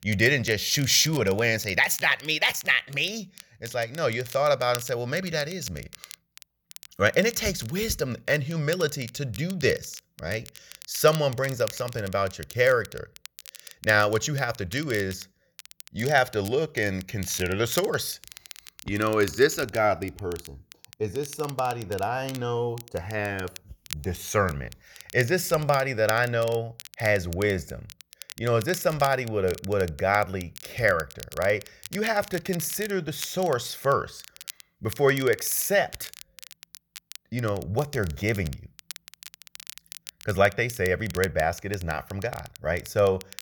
you didn't just shoo-shoo it away and say that's not me that's not me it's like no you thought about it and said well maybe that is me right and it takes wisdom and humility to do this right someone brings up something about your character now what you have to do is you have to look and consider the source you know is this a godly person is this somebody that i know to have discernment. Is this somebody that I know has wisdom? You know, is this somebody with a with a godly character, right? You have to consider the source first before you accept you know what they're giving you. Cuz like they say every bread basket is not from God, right? So